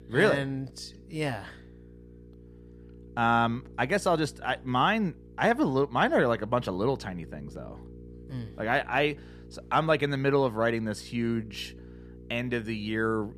Really? And Yeah. Um, I guess I'll just. I mine. I have a little, mine are like a bunch of little tiny things though. Mm. Like I, I, so I'm like in the middle of writing this huge end of the year